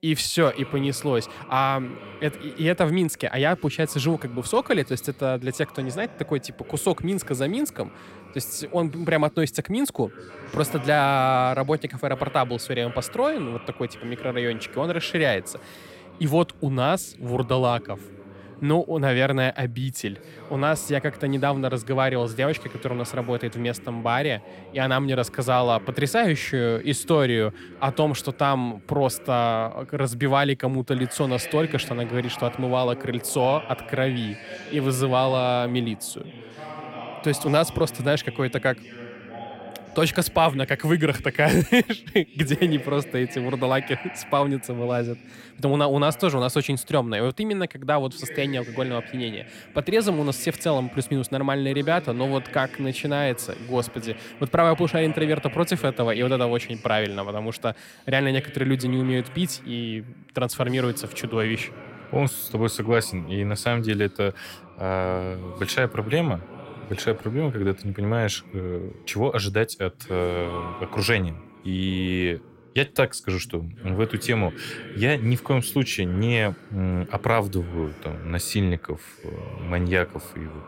и все, и понеслось. А это, и это в Минске. А я, получается, живу как бы в Соколе, то есть это для тех, кто не знает, такой типа кусок Минска за Минском. То есть он прям относится к Минску. Просто для работников аэропорта был все время построен вот такой типа микрорайончик, и он расширяется. И вот у нас в Урдалаков, ну, наверное, обитель. У нас, я как-то недавно разговаривал с девочкой, которая у нас работает в местном баре, и она мне рассказала потрясающую историю о том, что там просто разбивали кому-то лицо настолько, что она говорит, что отмывала крыльцо от крови и вызывала милицию. То есть у нас просто, знаешь, какой-то как точка спавна, как в играх такая, знаешь, где они просто эти вурдалаки спавнятся, вылазят. Поэтому у нас, у нас тоже, у нас очень стрёмно. И вот именно когда вот в состоянии алкогольного опьянения. По у нас все в целом плюс-минус нормальные ребята, но вот как начинается, господи. Вот правая полушария интроверта против этого, и вот это очень правильно, потому что реально некоторые люди не умеют пить и трансформируются в чудовищ. Полностью с тобой согласен. И на самом деле это э, большая проблема, большая проблема, когда ты не понимаешь, чего ожидать от окружения. И я так скажу, что в эту тему я ни в коем случае не оправдываю там насильников, маньяков и